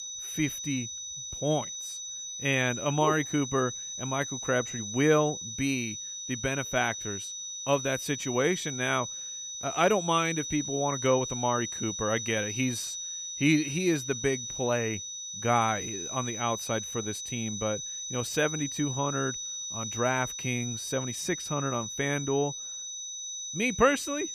50 points and amari oh. cooper and michael crabtree will be the benefactors of that situation now i don't mind if people want to go with amari cooper i get it he's he he is the big play guy on the outside for this team but you know 7200 on draftkings 7600 on fanduel me personally